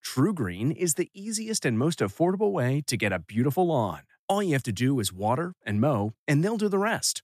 True Green is the easiest and most affordable way to get a beautiful lawn. All you have to do is water and mow, and they'll do the rest: